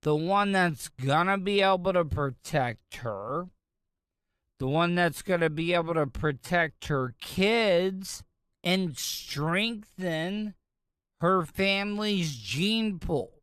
the one that's going to be able to protect her, the one that's going to be able to protect her kids and strengthen her family's gene pool